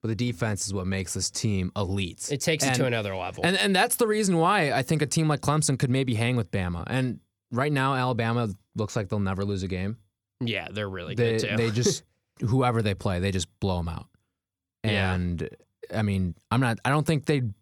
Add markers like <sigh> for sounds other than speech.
But the defense is what makes this team elite. It takes and, it to another level, and and that's the reason why I think a team like Clemson could maybe hang with Bama. And right now, Alabama looks like they'll never lose a game. Yeah, they're really they, good. Too. <laughs> they just whoever they play, they just blow them out. Yeah. And I mean, I'm not. I don't think they'd